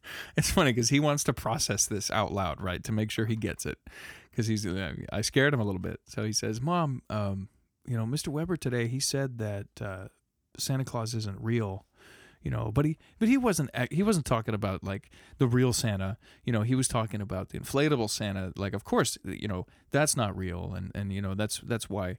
it's funny because he wants to process this out loud, right? To make sure he gets it, because he's I scared him a little bit. So he says, "Mom, um, you know, Mr. Weber today, he said that uh, Santa Claus isn't real, you know. But he, but he wasn't, he wasn't talking about like the real Santa, you know. He was talking about the inflatable Santa. Like, of course, you know, that's not real, and and you know, that's that's why